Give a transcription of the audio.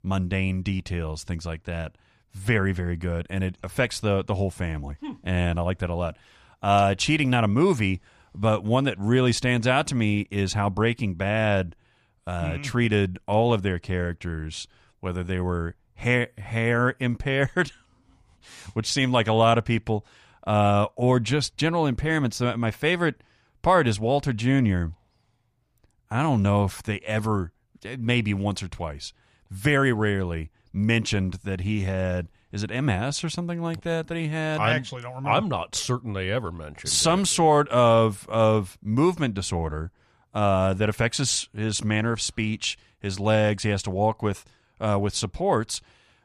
mundane details, things like that—very, very good. And it affects the the whole family, and I like that a lot. Uh, cheating, not a movie, but one that really stands out to me is how Breaking Bad uh, mm-hmm. treated all of their characters, whether they were hair, hair impaired, which seemed like a lot of people. Uh, or just general impairments my favorite part is Walter Jr. I don't know if they ever maybe once or twice very rarely mentioned that he had is it MS or something like that that he had I I'm, actually don't remember I'm not certain they ever mentioned some that sort of of movement disorder uh, that affects his, his manner of speech his legs he has to walk with uh, with supports